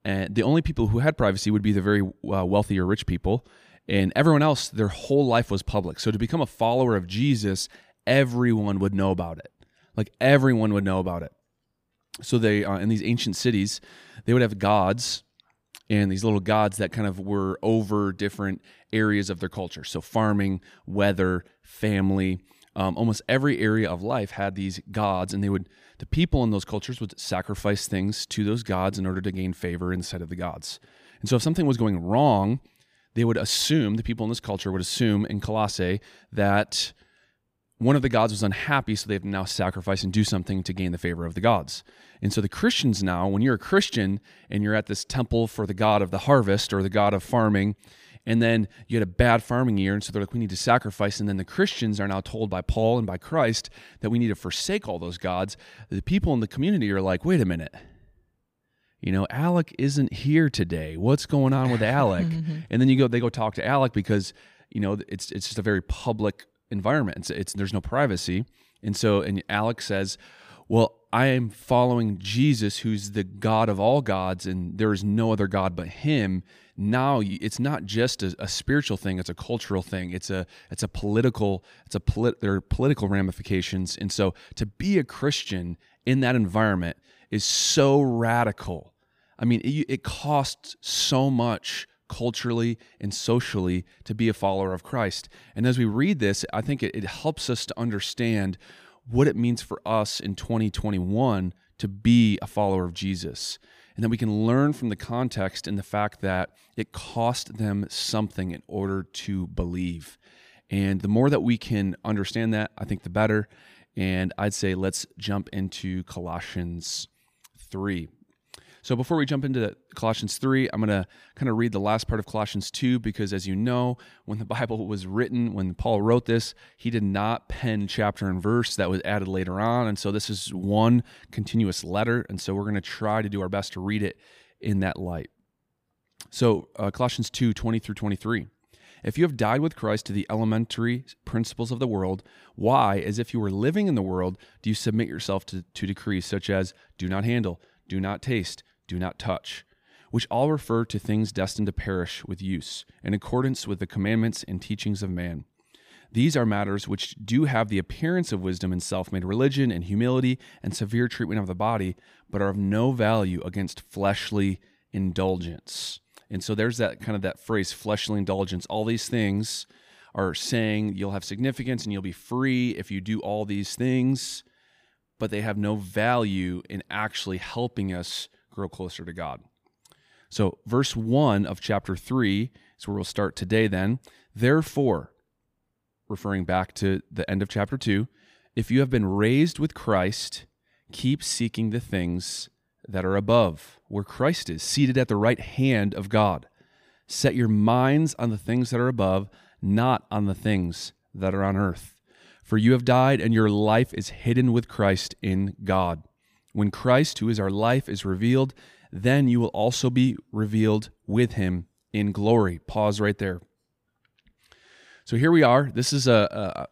and the only people who had privacy would be the very wealthy or rich people, and everyone else, their whole life was public. So to become a follower of Jesus, everyone would know about it. Like everyone would know about it. So they, uh, in these ancient cities, they would have gods, and these little gods that kind of were over different areas of their culture. So farming, weather, family, um, almost every area of life had these gods, and they would the people in those cultures would sacrifice things to those gods in order to gain favor inside of the gods. And so if something was going wrong, they would assume, the people in this culture would assume in Colossae that one of the gods was unhappy, so they'd now sacrifice and do something to gain the favor of the gods. And so the Christians now, when you're a Christian, and you're at this temple for the god of the harvest or the god of farming, and then you had a bad farming year and so they're like we need to sacrifice and then the christians are now told by paul and by christ that we need to forsake all those gods the people in the community are like wait a minute you know alec isn't here today what's going on with alec and then you go they go talk to alec because you know it's it's just a very public environment it's, it's there's no privacy and so and alec says well i am following jesus who's the god of all gods and there is no other god but him now, it's not just a, a spiritual thing, it's a cultural thing. It's a, it's a political, it's a polit- there are political ramifications. And so to be a Christian in that environment is so radical. I mean, it, it costs so much culturally and socially to be a follower of Christ. And as we read this, I think it, it helps us to understand what it means for us in 2021 to be a follower of Jesus. And then we can learn from the context and the fact that it cost them something in order to believe. And the more that we can understand that, I think the better. And I'd say let's jump into Colossians 3. So, before we jump into Colossians 3, I'm going to kind of read the last part of Colossians 2, because as you know, when the Bible was written, when Paul wrote this, he did not pen chapter and verse that was added later on. And so, this is one continuous letter. And so, we're going to try to do our best to read it in that light. So, uh, Colossians 2, 20 through 23. If you have died with Christ to the elementary principles of the world, why, as if you were living in the world, do you submit yourself to, to decrees such as do not handle, do not taste, do not touch which all refer to things destined to perish with use in accordance with the commandments and teachings of man these are matters which do have the appearance of wisdom and self-made religion and humility and severe treatment of the body but are of no value against fleshly indulgence and so there's that kind of that phrase fleshly indulgence all these things are saying you'll have significance and you'll be free if you do all these things but they have no value in actually helping us Grow closer to God. So, verse 1 of chapter 3 is where we'll start today then. Therefore, referring back to the end of chapter 2, if you have been raised with Christ, keep seeking the things that are above, where Christ is seated at the right hand of God. Set your minds on the things that are above, not on the things that are on earth. For you have died, and your life is hidden with Christ in God. When Christ, who is our life, is revealed, then you will also be revealed with Him in glory. Pause right there. So here we are. This is a,